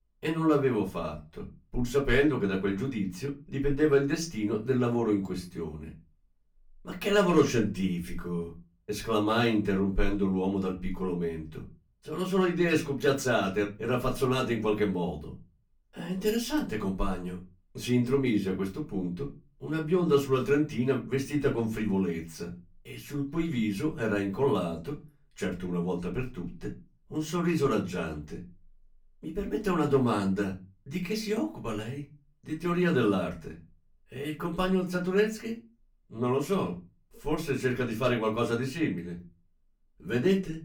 e non l'avevo fatto pur sapendo che da quel giudizio dipendeva il destino del lavoro in questione. Ma che lavoro scientifico! esclamai, interrompendo l'uomo dal piccolo mento. Sono solo idee scopiazzate e raffazzonate in qualche modo. È interessante, compagno. Si intromise a questo punto una bionda sulla Trentina vestita con frivolezza, e sul cui viso era incollato, certo una volta per tutte, un sorriso raggiante. Mi permette una domanda? Di che si occupa lei? Di teoria dell'arte. E il compagno Zaturecki? Non lo so, forse cerca di fare qualcosa di simile. Vedete?